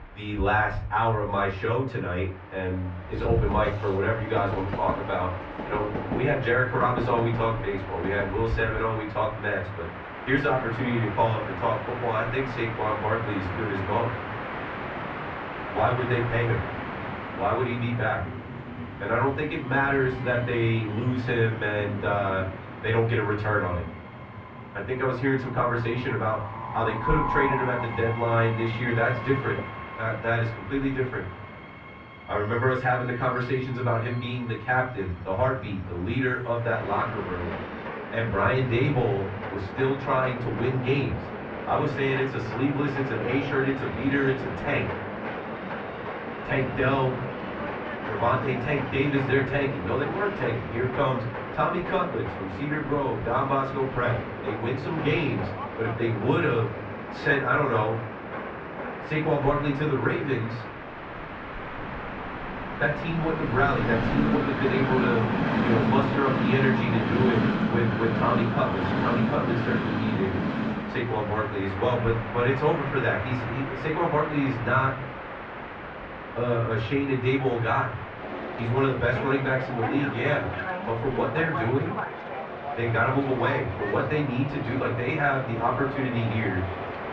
The last hour of my show tonight, and it's open mic for whatever you guys want to talk about. You know, we had Jared Carabas on, we talked baseball, we had Will Salmon on, we talked Mets, but here's the opportunity to call up and talk football. I think Saquon Barkley is good as gone. Why would they pay him? Why would he be back? And I don't think it matters that they lose him and uh, they don't get a return on it. I think I was hearing some conversation about how they could have traded him at the deadline this year. That's different. That, that is completely different. I remember us having the conversations about him being the captain, the heartbeat, the leader of that locker room, and Brian Dayball was still trying to win games. I was saying it's a sleeveless, it's an A-shirt, it's a beater, it's a tank. Tank Dell, Gervonta, Tank Davis, they're tanking. No, they weren't tanking. Here comes Tommy Cutlets from Cedar Grove, Don Bosco Prep. They win some games, but if they would have sent, I don't know, Saquon Barkley to the Ravens, that team wouldn't have rallied. That team wouldn't have been able to, you know, muster up the energy to do it with with Tommy Cutlets and Tommy Cutlets certainly needed Saquon Barkley as well. But but it's over for that. He's he, Saquon Barkley is not a, a Shane and Dayball guy. He's one of the best running backs in the league. Yeah, but for what they're doing, they got to move away. For what they need to do, like they have the opportunity here